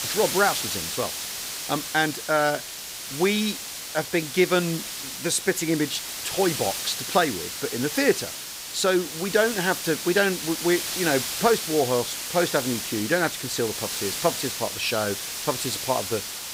which rob rouse was in as well um, and uh, we have been given the spitting image toy box to play with but in the theatre so we don't have to, we don't, we, we you know, post-Warhorse, post-Avenue Q, you don't have to conceal the puppeteers. Puppeteers are part of the show. Puppeteers are part of the,